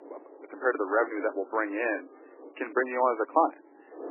compared to the revenue that we'll bring in can bring you on as a client.